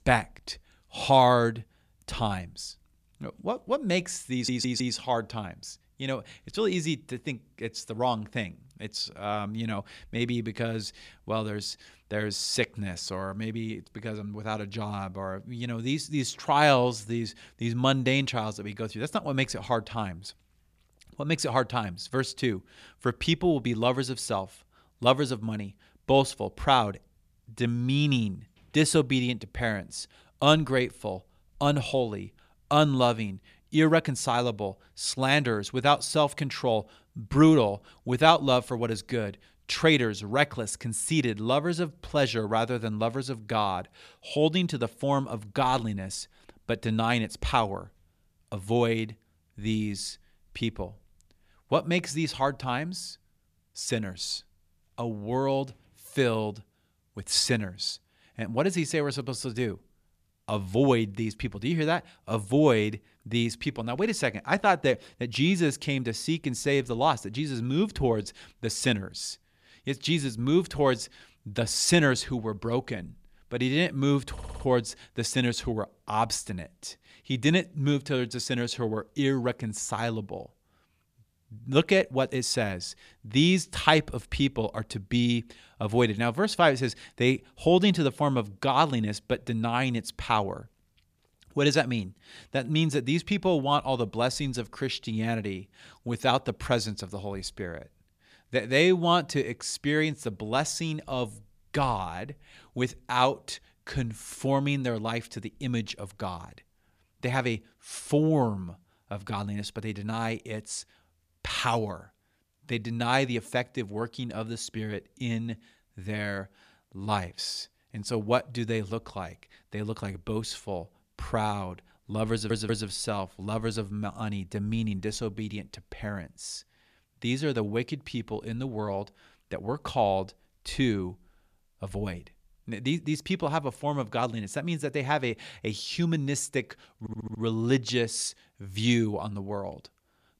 hard times. What what makes these hard times? You know, it's really easy to think it's the wrong thing. It's um, you know maybe because well, there's there's sickness or maybe it's because i'm without a job or you know these these trials these these mundane trials that we go through that's not what makes it hard times what makes it hard times verse 2 for people will be lovers of self lovers of money boastful proud demeaning disobedient to parents ungrateful unholy unloving irreconcilable slanderers without self-control brutal without love for what is good Traitors, reckless, conceited, lovers of pleasure rather than lovers of God, holding to the form of godliness but denying its power. Avoid these people. What makes these hard times? Sinners. A world filled with sinners. And what does he say we're supposed to do? Avoid these people. Do you hear that? Avoid these people. Now, wait a second. I thought that, that Jesus came to seek and save the lost, that Jesus moved towards the sinners. It's Jesus moved towards the sinners who were broken but he didn't move towards the sinners who were obstinate. He didn't move towards the sinners who were irreconcilable. Look at what it says these type of people are to be avoided. Now verse 5 it says they holding to the form of godliness but denying its power what does that mean? That means that these people want all the blessings of Christianity without the presence of the Holy Spirit. That they want to experience the blessing of God without conforming their life to the image of God. They have a form of godliness, but they deny its power. They deny the effective working of the Spirit in their lives. And so, what do they look like? They look like boastful, proud, lovers of self, lovers of money, demeaning, disobedient to parents these are the wicked people in the world that we're called to avoid these, these people have a form of godliness that means that they have a, a humanistic religious view on the world